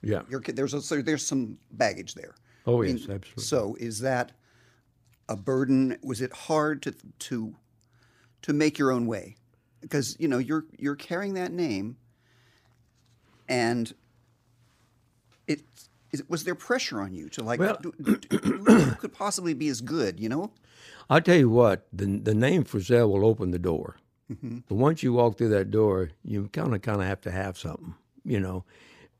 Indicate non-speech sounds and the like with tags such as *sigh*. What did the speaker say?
Yeah, you're, there's a, there's some baggage there. Oh yes, and, absolutely. So is that a burden? Was it hard to to to make your own way because you know you're you're carrying that name and it's. Is it, was there pressure on you to like who well, *clears throat* could possibly be as good you know I'll tell you what the the name forzel will open the door mm-hmm. but once you walk through that door, you kind of kind of have to have something you know